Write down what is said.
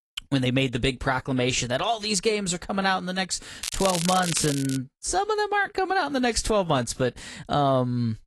when they made the big proclamation that all these games are coming out in the next twelve months, and some of them aren't coming out in the next twelve months. But um,